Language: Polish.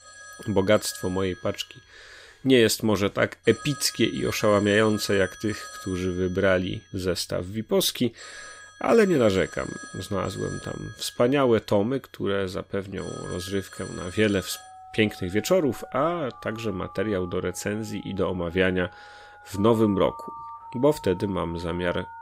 Bogactwo mojej paczki nie jest może tak epickie i oszałamiające jak tych, którzy wybrali zestaw Wiposki, ale nie narzekam, znalazłem tam wspaniałe tomy, które zapewnią rozrywkę na wiele pięknych wieczorów, a także materiał do recenzji i do omawiania w nowym roku. Bo wtedy mam zamiar